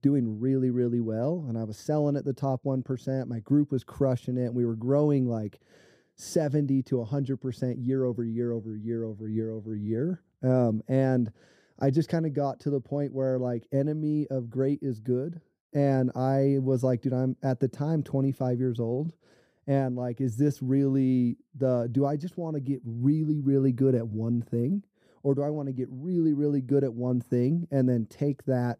doing really really well and i was selling at the top 1% my group was crushing it and we were growing like 70 to 100% year over year over year over year over year um, and i just kind of got to the point where like enemy of great is good and I was like, dude, I'm at the time 25 years old. And like, is this really the do I just want to get really, really good at one thing? Or do I want to get really, really good at one thing and then take that